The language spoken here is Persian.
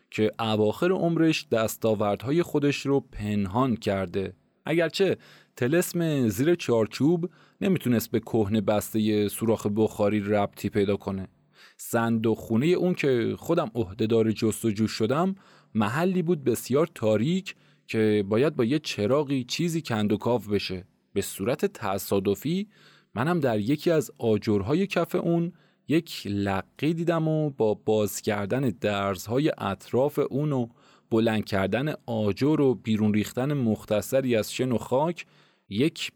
که اواخر عمرش دستاوردهای خودش رو پنهان کرده اگرچه تلسم زیر چارچوب نمیتونست به کهنه بسته سوراخ بخاری ربطی پیدا کنه سند و خونه اون که خودم عهدهدار جست و جوش شدم محلی بود بسیار تاریک که باید با یه چراقی چیزی کند و کاف بشه به صورت تصادفی منم در یکی از آجرهای کف اون یک لقی دیدم و با باز کردن درزهای اطراف اون و بلند کردن آجر و بیرون ریختن مختصری از شن و خاک یک